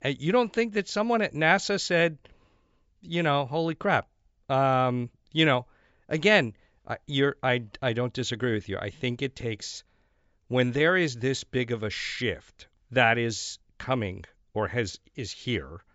You don't think that someone at NASA said, you know, holy crap, um, you know. Again, you're, I, I don't disagree with you. I think it takes when there is this big of a shift that is coming or has is here,